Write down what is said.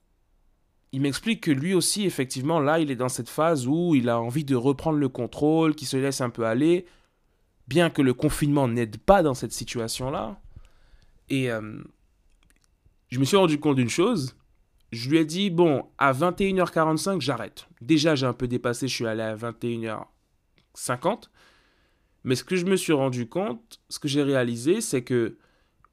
il m'explique que lui aussi effectivement là, il est dans cette phase où il a envie de reprendre le contrôle, qui se laisse un peu aller bien que le confinement n'aide pas dans cette situation-là. Et euh, je me suis rendu compte d'une chose, je lui ai dit bon, à 21h45, j'arrête. Déjà, j'ai un peu dépassé, je suis allé à 21h50. Mais ce que je me suis rendu compte, ce que j'ai réalisé, c'est que